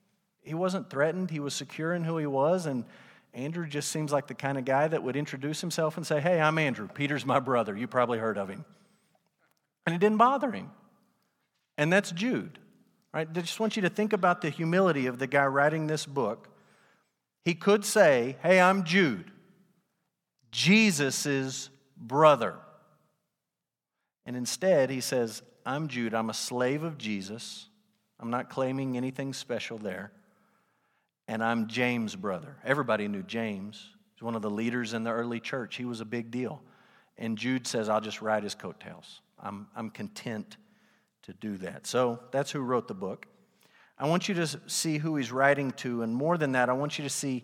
He wasn't threatened, he was secure in who he was. And Andrew just seems like the kind of guy that would introduce himself and say, Hey, I'm Andrew. Peter's my brother. You probably heard of him. And it didn't bother him. And that's Jude. Right? I just want you to think about the humility of the guy writing this book. He could say, Hey, I'm Jude, Jesus' brother. And instead, he says, I'm Jude. I'm a slave of Jesus. I'm not claiming anything special there. And I'm James' brother. Everybody knew James. He was one of the leaders in the early church, he was a big deal. And Jude says, I'll just ride his coattails. I'm, I'm content to do that. So that's who wrote the book i want you to see who he's writing to and more than that i want you to see